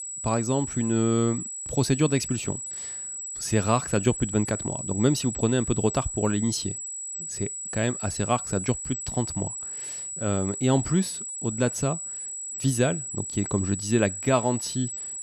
par exemple, une procédure d'expulsion, c'est rare que ça dure plus de 24 mois. Donc même si vous prenez un peu de retard pour l'initier, c'est quand même assez rare que ça dure plus de 30 mois. Euh, et en plus, au-delà de ça, Visal, qui est comme je le disais la garantie